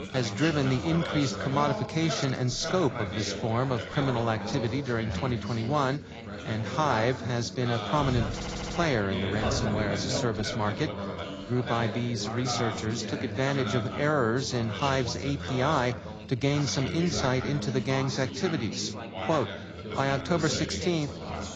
has driven the increased commodification and scope of this form of criminal activity during 2021, and Hive has been a prominent player in the ransomware as a service market. Group IB's researchers took advantage of errors in Hive's API to gain some insight into the gang's activities. Quote, by October 16th,